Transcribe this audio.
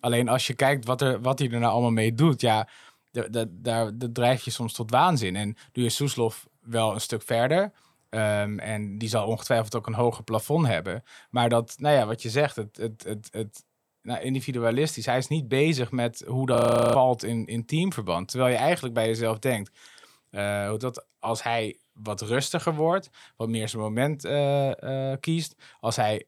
Alleen als je kijkt wat, er, wat hij er nou allemaal mee doet. Ja, dat d- d- d- d- drijft je soms tot waanzin. En nu is Soeslov wel een stuk verder. Um, en die zal ongetwijfeld ook een hoger plafond hebben. Maar dat, nou ja, wat je zegt, het... het, het, het, het nou, individualistisch, Hij is niet bezig met hoe dat valt in, in teamverband, terwijl je eigenlijk bij jezelf denkt uh, dat als hij wat rustiger wordt, wat meer zijn moment uh, uh, kiest, als hij